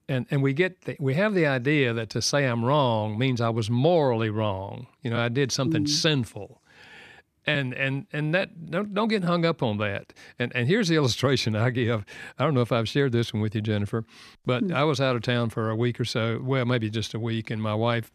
and, and we get the, we have the idea that to say I'm wrong means I was morally wrong. You know, I did something mm-hmm. sinful. And, and and that don't don't get hung up on that and and here's the illustration i give i don't know if i've shared this one with you Jennifer but i was out of town for a week or so well maybe just a week and my wife